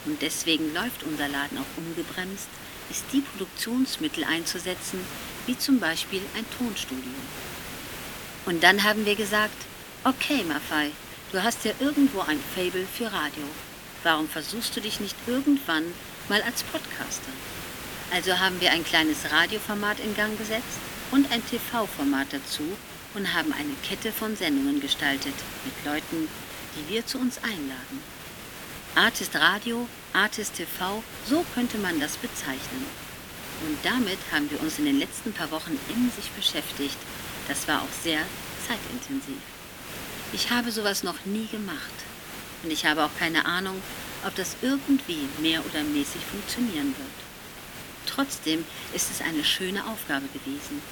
und deswegen läuft unser Laden auch umgebremst, ist die Produktionsmittel einzusetzen, wie zum Beispiel ein Tonstudio. Und dann haben wir gesagt, okay, Maffei, du hast ja irgendwo ein Fable für Radio. Warum versuchst du dich nicht irgendwann mal als Podcaster? Also haben wir ein kleines Radioformat in Gang gesetzt und ein TV-Format dazu und haben eine Kette von Sendungen gestaltet mit Leuten, die wir zu uns einladen. Artist Radio, Artist TV, so könnte man das bezeichnen. Und damit haben wir uns in den letzten paar Wochen emsig beschäftigt. Das war auch sehr zeitintensiv. Ich habe sowas noch nie gemacht. Und ich habe auch keine Ahnung, ob das irgendwie mehr oder mäßig funktionieren wird. Trotzdem ist es eine schöne Aufgabe gewesen.